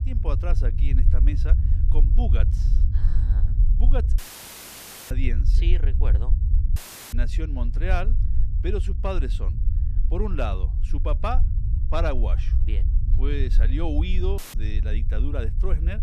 tiempo atrás aquí en esta mesa con Bugats. Ah. Bugats canadiense. Sí, recuerdo. nació en Montreal, pero sus padres son, por un lado, su papá, paraguayo. Bien. Pues salió huido de la dictadura de Stroessner